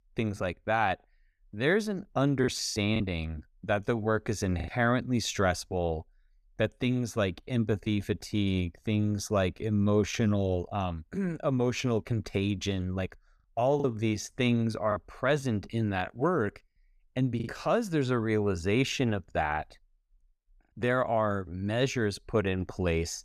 things like that, there's an understanding that the work is inherently stressful that things like empathy fatigue things like emotional um emotional contagion like all of these things are present in that work and because there's a realization of that there are measures put in place